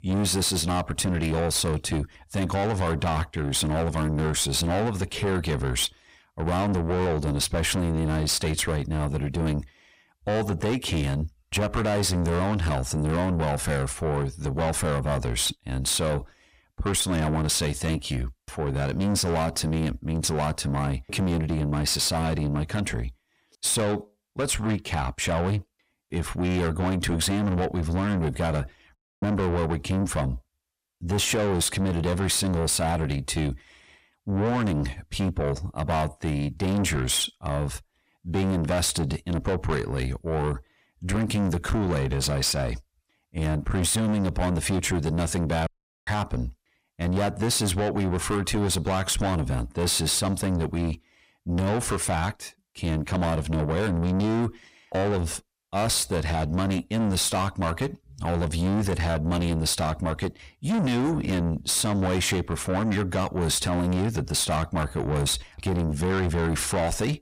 use this as an opportunity also to thank all of our doctors and all of our nurses and all of the caregivers around the world and especially in the United States right now that are doing all that they can, jeopardizing their own health and their own welfare for the welfare of others. And so, personally, I want to say thank you for that. It means a lot to me. It means a lot to my community and my society and my country. So, Let's recap, shall we? If we are going to examine what we've learned, we've got to remember where we came from. This show is committed every single Saturday to warning people about the dangers of being invested inappropriately or drinking the Kool Aid, as I say, and presuming upon the future that nothing bad happen. And yet, this is what we refer to as a black swan event. This is something that we know for fact. Can come out of nowhere. And we knew all of us that had money in the stock market, all of you that had money in the stock market, you knew in some way, shape, or form, your gut was telling you that the stock market was getting very, very frothy.